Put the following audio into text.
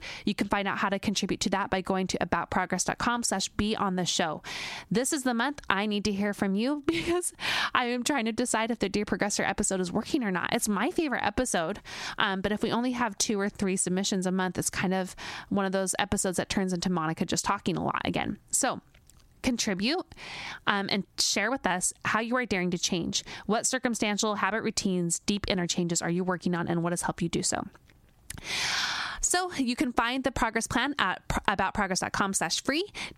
you can find out how to contribute to that by going to aboutprogress.com slash be on the show this is the month i need to hear from you because i am trying to decide if the dear progressor episode is working or not it's my favorite episode um, but if we only have two or three submissions a month it's kind of one of those episodes that turns into monica just talking a lot again so contribute um, and share with us how you are daring to change what circumstantial habit routines deep interchanges are you working on and what has helped you do so so you can find the progress plan at pr- aboutprogress.com slash free